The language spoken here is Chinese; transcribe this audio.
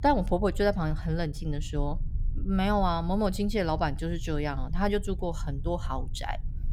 但我婆婆就在旁边很冷静的说：“没有啊，某某亲戚的老板就是这样，啊，他就住过很多豪宅